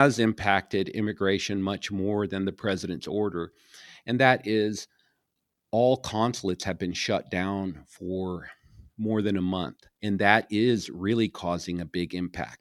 impacted immigration much more than the president's order, and that is all consulates have been shut down for more than a month, and that is really causing a big